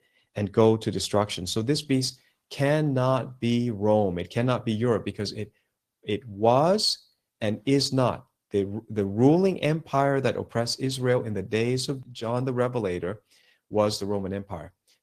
and go to destruction. So this beast cannot be Rome. It cannot be Europe because it it was and is not the the ruling empire that oppressed Israel in the days of John the Revelator was the Roman Empire.